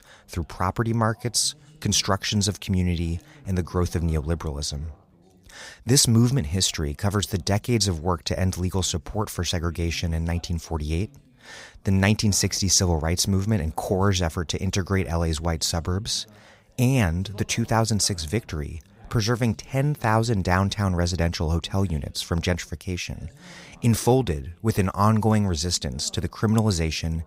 through property markets. Constructions of community and the growth of neoliberalism. This movement history covers the decades of work to end legal support for segregation in 1948, the 1960 civil rights movement and CORE's effort to integrate LA's white suburbs, and the 2006 victory, preserving 10,000 downtown residential hotel units from gentrification, enfolded with an ongoing resistance to the criminalization